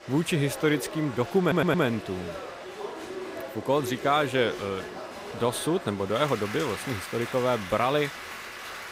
vůči historickým dokumentům. Foucault říká, že dosud nebo do jeho doby vlastně historikové brali